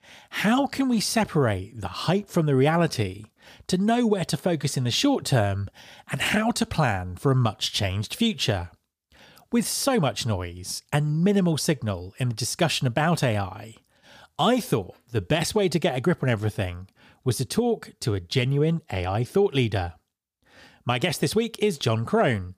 how can we separate the hype from the reality to know where to focus in the short term and how to plan for a much changed future? With so much noise and minimal signal in the discussion about AI, I thought the best way to get a grip on everything was to talk to a genuine AI thought leader. My guest this week is John Crone,